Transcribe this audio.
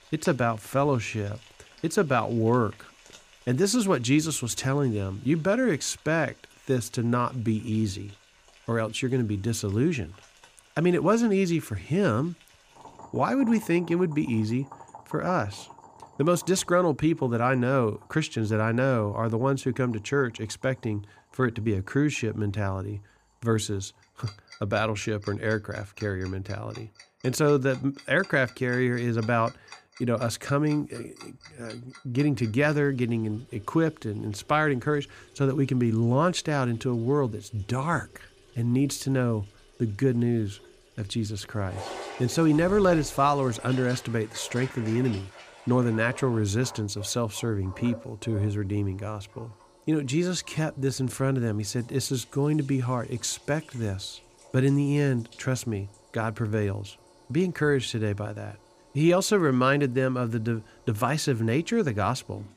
It's about fellowship. It's about work. And this is what Jesus was telling them. You better expect this to not be easy, or else you're going to be disillusioned. I mean, it wasn't easy for him. Why would we think it would be easy for us? The most disgruntled people that I know, Christians that I know, are the ones who come to church expecting for it to be a cruise ship mentality versus a battleship or an aircraft carrier mentality. And so the aircraft carrier is about. You know, us coming, uh, uh, getting together, getting in, equipped and inspired and encouraged so that we can be launched out into a world that's dark and needs to know the good news of Jesus Christ. And so he never let his followers underestimate the strength of the enemy nor the natural resistance of self serving people to his redeeming gospel. You know, Jesus kept this in front of them. He said, This is going to be hard. Expect this. But in the end, trust me, God prevails. Be encouraged today by that. He also reminded them of the de- divisive nature of the gospel.